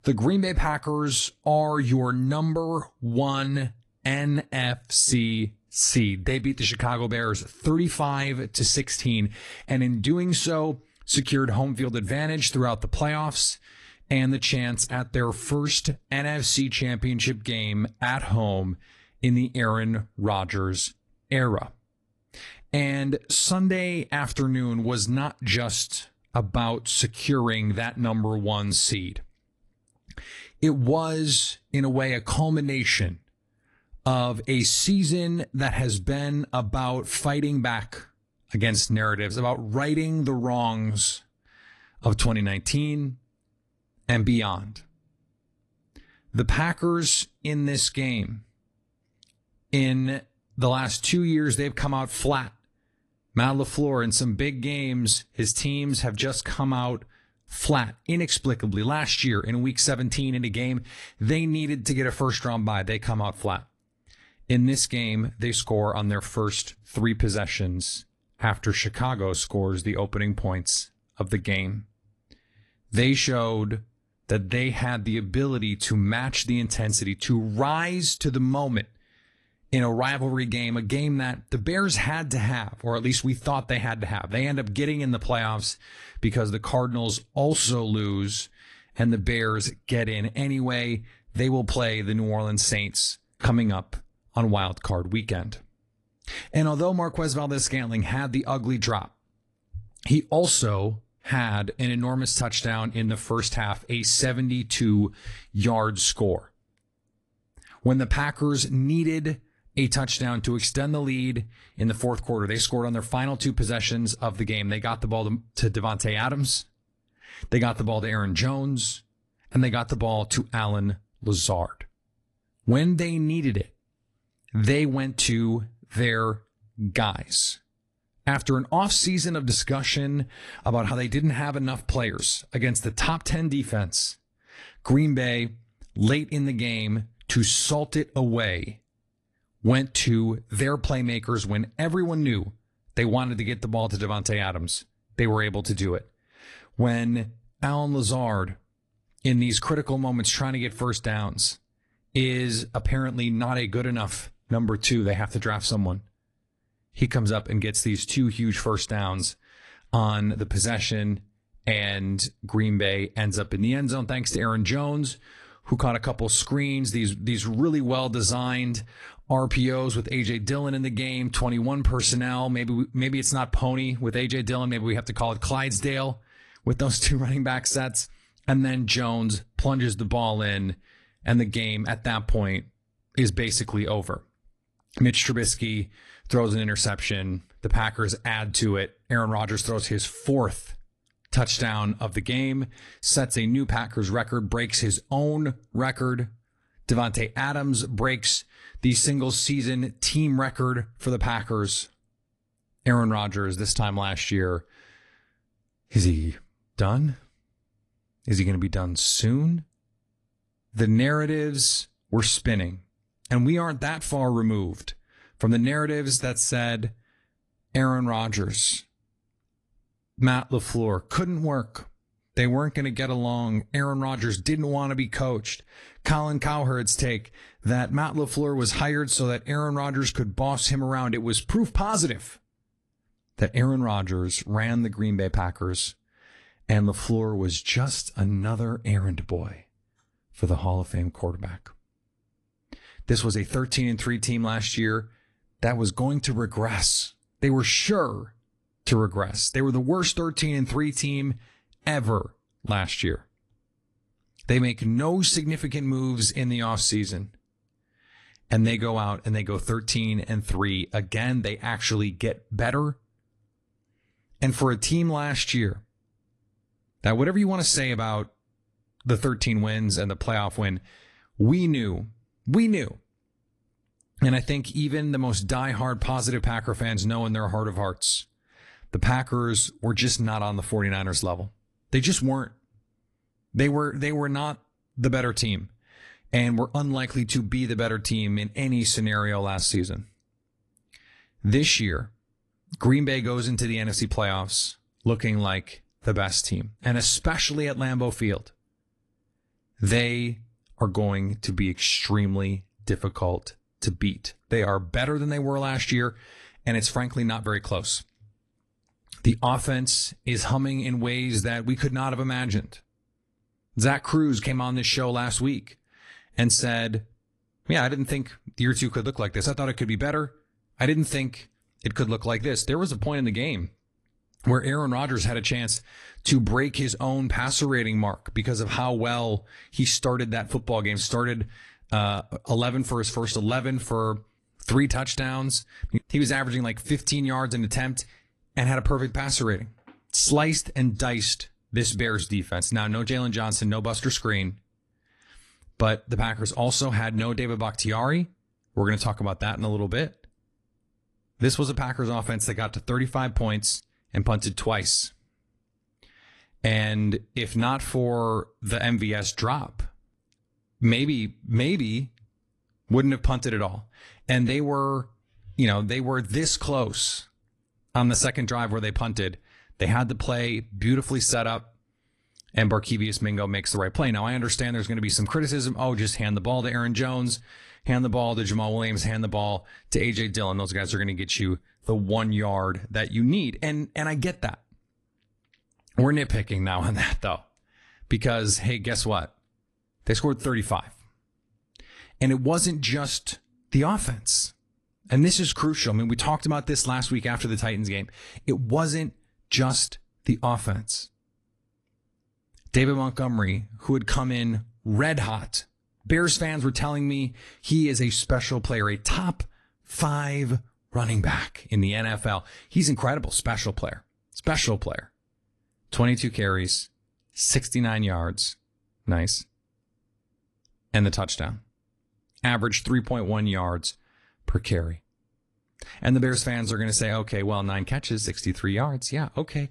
The Green Bay Packers are your number 1 NFC seed. They beat the Chicago Bears 35 to 16 and in doing so secured home field advantage throughout the playoffs and the chance at their first NFC championship game at home in the Aaron Rodgers era. And Sunday afternoon was not just about securing that number 1 seed. It was, in a way, a culmination of a season that has been about fighting back against narratives, about righting the wrongs of 2019 and beyond. The Packers, in this game, in the last two years, they've come out flat. Matt Lafleur, in some big games, his teams have just come out. Flat inexplicably last year in week 17 in a game they needed to get a first round by, they come out flat in this game. They score on their first three possessions after Chicago scores the opening points of the game. They showed that they had the ability to match the intensity to rise to the moment. In a rivalry game, a game that the Bears had to have, or at least we thought they had to have. They end up getting in the playoffs because the Cardinals also lose and the Bears get in anyway. They will play the New Orleans Saints coming up on wild card weekend. And although Marquez Valdez Scantling had the ugly drop, he also had an enormous touchdown in the first half, a 72 yard score. When the Packers needed a touchdown to extend the lead in the fourth quarter. They scored on their final two possessions of the game. They got the ball to Devontae Adams. They got the ball to Aaron Jones. And they got the ball to Alan Lazard. When they needed it, they went to their guys. After an off-season of discussion about how they didn't have enough players against the top 10 defense, Green Bay, late in the game, to salt it away, Went to their playmakers when everyone knew they wanted to get the ball to Devontae Adams. They were able to do it. When Alan Lazard, in these critical moments trying to get first downs, is apparently not a good enough number two, they have to draft someone. He comes up and gets these two huge first downs on the possession, and Green Bay ends up in the end zone thanks to Aaron Jones. Who caught a couple screens? These, these really well designed RPOs with AJ Dillon in the game. Twenty one personnel. Maybe maybe it's not Pony with AJ Dillon. Maybe we have to call it Clydesdale with those two running back sets. And then Jones plunges the ball in, and the game at that point is basically over. Mitch Trubisky throws an interception. The Packers add to it. Aaron Rodgers throws his fourth. Touchdown of the game sets a new Packers record, breaks his own record. Devontae Adams breaks the single season team record for the Packers. Aaron Rodgers, this time last year, is he done? Is he going to be done soon? The narratives were spinning, and we aren't that far removed from the narratives that said Aaron Rodgers. Matt LaFleur couldn't work. They weren't going to get along. Aaron Rodgers didn't want to be coached. Colin Cowherd's take that Matt LaFleur was hired so that Aaron Rodgers could boss him around it was proof positive that Aaron Rodgers ran the Green Bay Packers and LaFleur was just another errand boy for the Hall of Fame quarterback. This was a 13 and 3 team last year that was going to regress. They were sure. To regress. They were the worst 13 and 3 team ever last year. They make no significant moves in the offseason and they go out and they go 13 and 3 again. They actually get better. And for a team last year, that whatever you want to say about the 13 wins and the playoff win, we knew. We knew. And I think even the most diehard positive Packer fans know in their heart of hearts. The Packers were just not on the 49ers level. They just weren't. They were they were not the better team, and were unlikely to be the better team in any scenario last season. This year, Green Bay goes into the NFC playoffs looking like the best team, and especially at Lambeau Field. They are going to be extremely difficult to beat. They are better than they were last year, and it's frankly not very close. The offense is humming in ways that we could not have imagined. Zach Cruz came on this show last week and said, "Yeah, I didn't think year two could look like this. I thought it could be better. I didn't think it could look like this." There was a point in the game where Aaron Rodgers had a chance to break his own passer rating mark because of how well he started that football game. Started uh, eleven for his first eleven for three touchdowns. He was averaging like fifteen yards an attempt. And had a perfect passer rating, sliced and diced this Bears defense. Now, no Jalen Johnson, no Buster Screen, but the Packers also had no David Bakhtiari. We're going to talk about that in a little bit. This was a Packers offense that got to 35 points and punted twice. And if not for the MVS drop, maybe, maybe wouldn't have punted at all. And they were, you know, they were this close. On the second drive where they punted, they had the play beautifully set up, and Barkevious Mingo makes the right play. Now, I understand there's going to be some criticism. Oh, just hand the ball to Aaron Jones, hand the ball to Jamal Williams, hand the ball to AJ Dillon. Those guys are going to get you the one yard that you need. And, and I get that. We're nitpicking now on that, though, because hey, guess what? They scored 35, and it wasn't just the offense. And this is crucial. I mean, we talked about this last week after the Titans game. It wasn't just the offense. David Montgomery, who had come in red hot, Bears fans were telling me he is a special player, a top five running back in the NFL. He's incredible, special player, special player. 22 carries, 69 yards. Nice. And the touchdown, average 3.1 yards. Per carry. And the Bears fans are going to say, okay, well, nine catches, 63 yards. Yeah, okay,